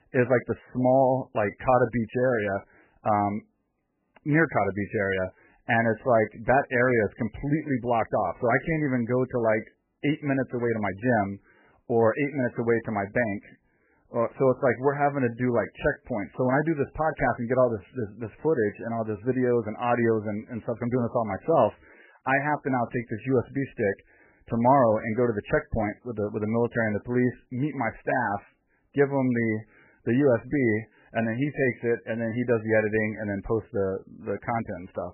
is like the small like Kata Beach area, um, near Kata Beach area, and it's like that area is completely blocked off. So I can't even go to like eight minutes away to my gym, or eight minutes away to my bank so it's like we're having to do like checkpoints so when i do this podcast and get all this this, this footage and all this videos and audios and, and stuff i'm doing this all myself i have to now take this usb stick tomorrow and go to the checkpoint with the with the military and the police meet my staff give them the, the usb and then he takes it and then he does the editing and then posts the, the content and